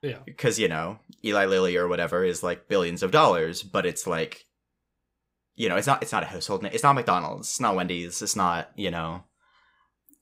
Cause you know, Eli Lilly or whatever is like billions of dollars, but it's like, you know, it's not, it's not a household name. It's not McDonald's. It's not Wendy's. It's not, you know,